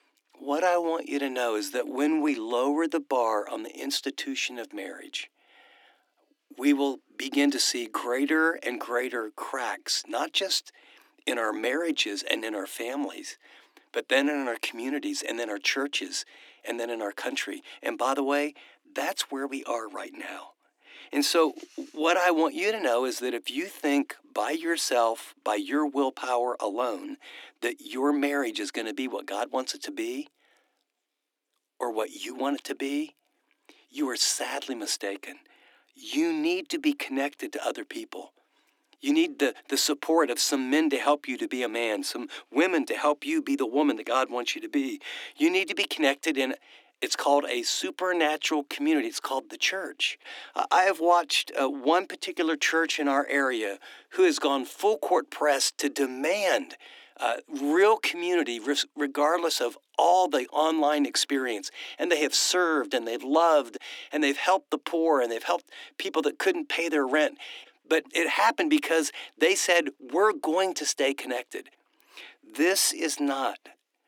What I want you to know is that when we lower the bar on the institution of marriage, we will begin to see greater and greater cracks, not just in our marriages and in our families, but then in our communities and then our churches and then in our country. And by the way, that's where we are right now. And so, what I want you to know is that if you think by yourself, by your willpower alone, that your marriage is going to be what God wants it to be or what you want it to be, you are sadly mistaken you need to be connected to other people you need the the support of some men to help you to be a man some women to help you be the woman that god wants you to be you need to be connected in it's called a supernatural community it's called the church uh, i have watched uh, one particular church in our area who has gone full court press to demand a uh, real community regardless of All the online experience, and they have served and they've loved and they've helped the poor and they've helped people that couldn't pay their rent. But it happened because they said, We're going to stay connected. This is not